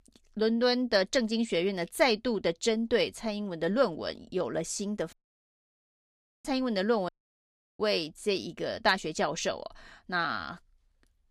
伦敦的政经学院呢，再度的针对蔡英文的论文有了新的蔡英文的论文位这一个大学教授哦，那